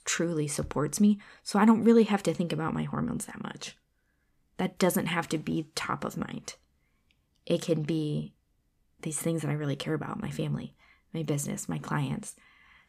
truly supports me. So I don't really have to think about my hormones that much. That doesn't have to be top of mind. It can be these things that I really care about: my family, my business, my clients,